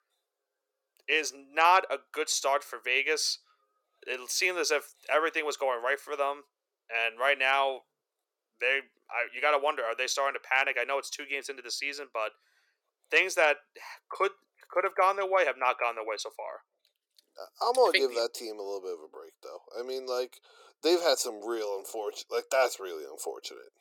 it is not a good start for vegas it seemed as if everything was going right for them and right now they I, you got to wonder are they starting to panic i know it's two games into the season but Things that could could have gone their way have not gone their way so far. I'm gonna give the, that team a little bit of a break, though. I mean, like they've had some real unfortunate. Like that's really unfortunate.